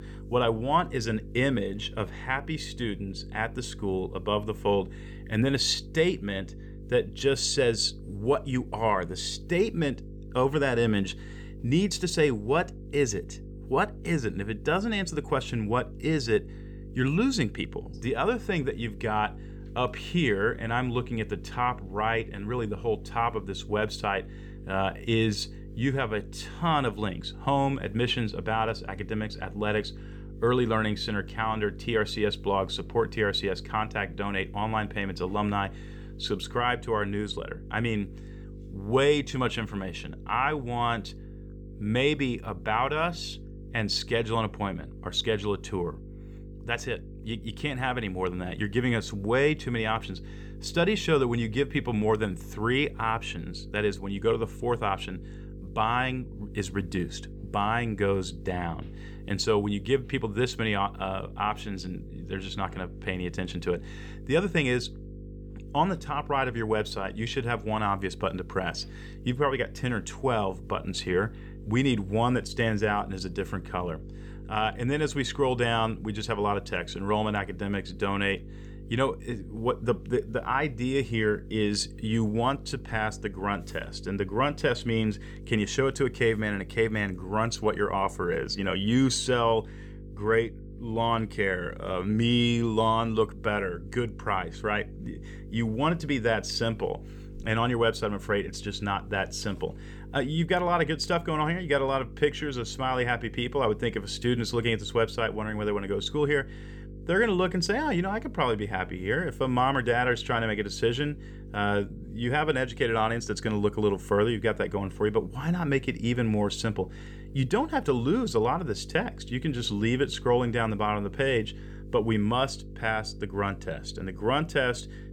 What I want is an image of happy students at the school above the fold, and then a statement that just says what you are. The statement over that image needs to say, What is it? What is it? And if it doesn't answer the question, What is it? You're losing people. The other thing that you've got. Up here, and I'm looking at the top right, and really the whole top of this website uh, is you have a ton of links home, admissions, about us, academics, athletics, early learning center calendar, TRCS blog, support TRCS, contact, donate, online payments, alumni, subscribe to our newsletter. I mean, way too much information. I want maybe about us and schedule an appointment or schedule a tour. That's it. You, you can't have any more than that you're giving us way too many options studies show that when you give people more than three options that is when you go to the fourth option buying is reduced buying goes down and so when you give people this many uh, options and they're just not going to pay any attention to it the other thing is on the top right of your website you should have one obvious button to press you've probably got 10 or 12 buttons here we need one that stands out and is a different color uh, and then, as we scroll down, we just have a lot of text. Enrollment, academics, donate. You know what the, the the idea here is: you want to pass the grunt test, and the grunt test means can you show it to a caveman, and a caveman grunts what your offer is. You know, you sell great lawn care. Uh, me lawn look better. Good price, right? You want it to be that simple, and on your website, I'm afraid it's just not that simple. Uh, you've got a lot of good stuff going on here. You've got a lot of pictures of smiley, happy people. I would think if a student is looking at this website, wondering whether they want to go to school here, they're going to look and say, Oh, you know, I could probably be happy here. If a mom or dad is trying to make a decision, uh, you have an educated audience that's going to look a little further. You've got that going for you, but why not make it even more simple? You don't have to lose a lot of this text. You can just leave it scrolling down the bottom of the page, but we must pass the grunt test. And the grunt test